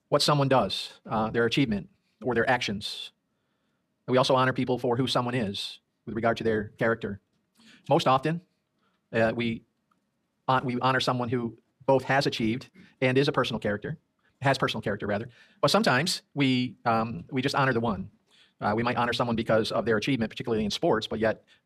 what someone does, uh, their achievement, or their actions. And we also honor people for who someone is with regard to their character. Most often, uh, we, on- we honor someone who both has achieved. And is a personal character, has personal character rather. But sometimes we, um, we just honor the one. Uh, we might honor someone because of their achievement, particularly in sports, but yet